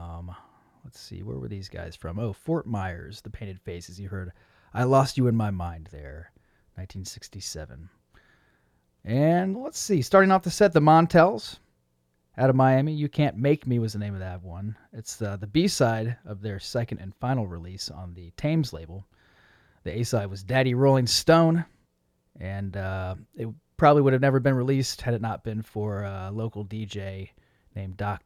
let's see where were these guys from oh fort myers the painted faces you heard i lost you in my mind there 1967 and let's see starting off the set the montells out of miami you can't make me was the name of that one it's uh, the b-side of their second and final release on the thames label the a-side was daddy rolling stone and uh, it probably would have never been released had it not been for a uh, local dj Named Doc